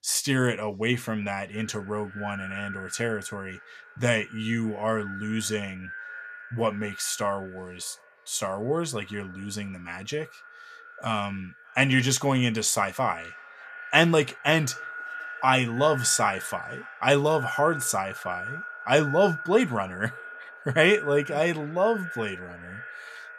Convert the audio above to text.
steer it away from that into Rogue One and Andor territory, that you are losing what makes Star Wars Star Wars. Like you're losing the magic, um, and you're just going into sci-fi, and like, and I love sci-fi. I love hard sci-fi. I love Blade Runner, right? Like I love Blade Runner.